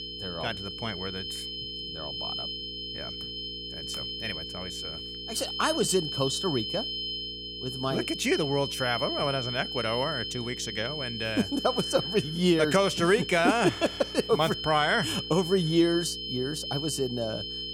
they're Got all, to the point where they're, t- they're all bought up. Yeah. And so, anyway, it's always... Uh, Actually, I was in Costa Rica with my... Look at you, the world traveler. Well, I was in Ecuador two weeks ago and... Uh, that was over years. Costa Rica, a over, month prior. Over years, years. I was in...